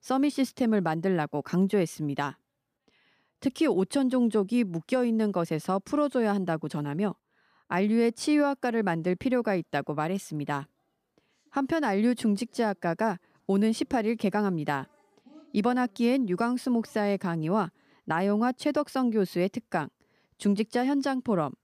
서밋 시스템을 만들라고 강조했습니다. 특히 5천 종족이 묶여 있는 것에서 풀어줘야 한다고 전하며 알류의 치유학과를 만들 필요가 있다고 말했습니다. 한편 알류 중직재학과가 오는 18일 개강합니다. 이번 학기엔 유강수 목사의 강의와 나영화 최덕성 교수의 특강, 중직자 현장 포럼,